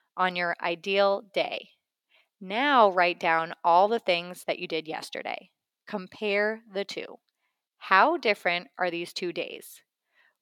on your ideal day. Now, write down all the things that you did yesterday. Compare the two. How different are these two days?